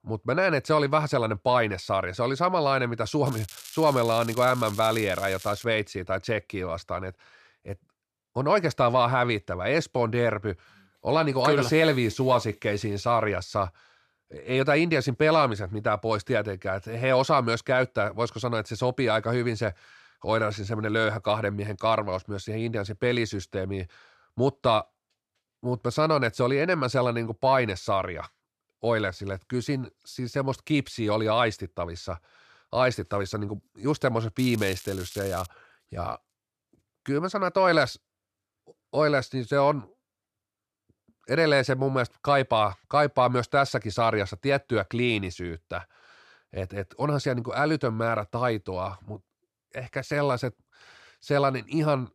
Mutta mä näen, että se oli vähän sellainen painesarja. Se oli samanlainen, mitä Suomi, Suomella on niin kuin M-välierä, jotain Sveitsiä tai Tsekkiä vastaan. Että et on oikeastaan vaan hävittävä. Espoon derby. Ollaan niin kuin aika selviä suosikkeisiin sarjassa. Ei jotain indiansin pelaamiset mitään pois tietenkään. Et he osaa myös käyttää, voisiko sanoa, että se sopii aika hyvin, se hoidaisiin löyhä kahden miehen karvaus myös siihen indiansin pelisysteemiin. Mutta mut mä sanon, että se oli enemmän sellainen niin kuin painesarja, sille, että kyllä siinä, siinä semmoista kipsiä oli aistittavissa, aistittavissa niin kuin just semmoisessa viimeistelyssä ja, ja, kyllä mä sanon, että oiles, oiles, niin se on edelleen se mun kaipaa, kaipaa, myös tässäkin sarjassa tiettyä kliinisyyttä, et, et onhan siellä niin kuin älytön määrä taitoa, mutta ehkä sellaiset Sellainen ihan,